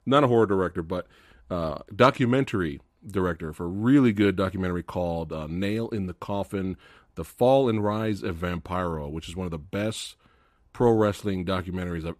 not a horror director, but uh, documentary director for a really good documentary called uh, Nail in the Coffin The Fall and Rise of Vampiro, which is one of the best pro wrestling documentaries I've